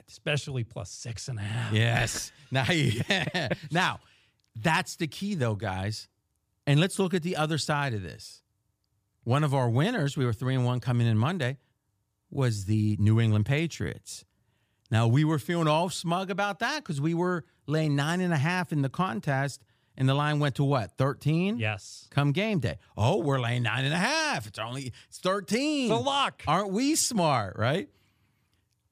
especially plus six and a half. Yes. now. <yeah. laughs> now. That's the key, though, guys. And let's look at the other side of this. One of our winners, we were three and one coming in Monday, was the New England Patriots. Now, we were feeling all smug about that because we were laying nine and a half in the contest, and the line went to what, 13? Yes. Come game day. Oh, we're laying nine and a half. It's only it's 13. Good luck. Aren't we smart, right?